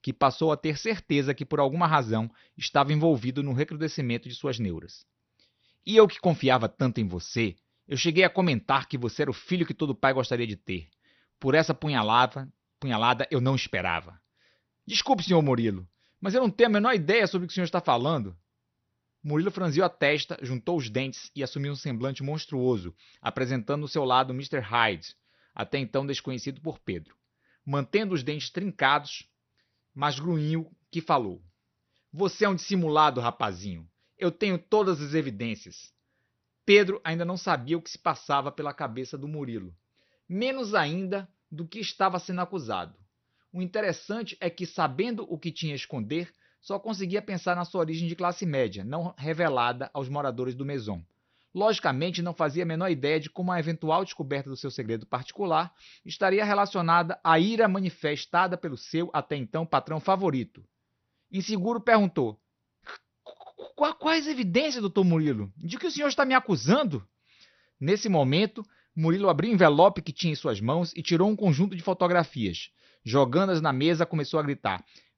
que passou a ter certeza que, por alguma razão, estava envolvido no recrudescimento de suas neuras. E eu que confiava tanto em você? Eu cheguei a comentar que você era o filho que todo pai gostaria de ter. Por essa punhalada, punhalada eu não esperava. Desculpe, senhor Murilo, mas eu não tenho a menor ideia sobre o que o senhor está falando. Murilo franziu a testa, juntou os dentes e assumiu um semblante monstruoso, apresentando ao seu lado Mr. Hyde, até então desconhecido por Pedro, mantendo os dentes trincados, mas Gruinho que falou: Você é um dissimulado, rapazinho. Eu tenho todas as evidências. Pedro ainda não sabia o que se passava pela cabeça do Murilo, menos ainda do que estava sendo acusado. O interessante é que, sabendo o que tinha a esconder, só conseguia pensar na sua origem de classe média, não revelada aos moradores do Maison. Logicamente, não fazia a menor ideia de como a eventual descoberta do seu segredo particular estaria relacionada à ira manifestada pelo seu, até então, patrão favorito. Inseguro perguntou. Quais evidências, doutor Murilo? De que o senhor está me acusando? Nesse momento, Murilo abriu o envelope que tinha em suas mãos e tirou um conjunto de fotografias. Jogando as na mesa, começou a gritar: